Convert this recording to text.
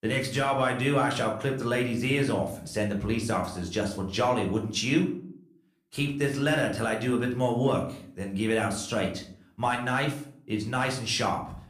The next job I do, I shall clip the ladies' ears off and send the police officers just for jolly, wouldn't you? Keep this letter till I do a bit more work, then give it out straight. My knife. It's nice and sharp,